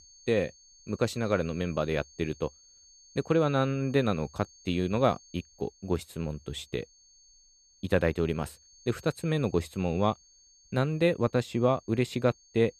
って昔ながらのメンバーでやってると。でこれは何でなのかっていうのが1個ご質問として。いいただいております2つ目のご質問は「なんで私は嬉しがって